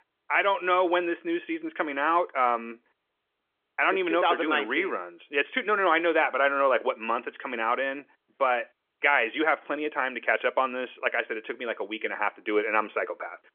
I don't know when this new season's coming out. Um, I don't it's even know if they're doing reruns. Yeah, it's too. No, no, no. I know that, but I don't know like what month it's coming out in, but. Guys, you have plenty of time to catch up on this. Like I said, it took me like a week and a half to do it and I'm a psychopath.